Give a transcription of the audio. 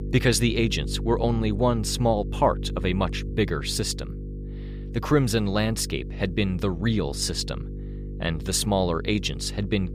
Because the agents were only one small part of a much bigger system. The Crimson Landscape had been the real system. And the smaller agents had been